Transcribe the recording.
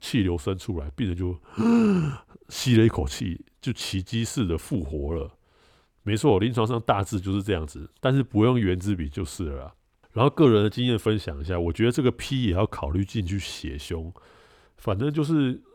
气流升出来，病人就 吸了一口气，就奇迹似的复活了。没错，临床上大致就是这样子，但是不用原子笔就是了啦。然后个人的经验分享一下，我觉得这个 P 也要考虑进去，血胸，反正就是